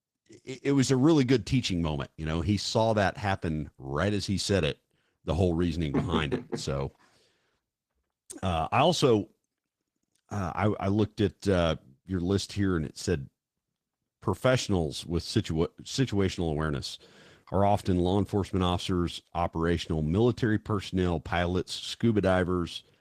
it was a really good teaching moment you know he saw that happen right as he said it the whole reasoning behind it. So, uh, I also uh, I, I looked at uh, your list here, and it said professionals with situa- situational awareness are often law enforcement officers, operational military personnel, pilots, scuba divers,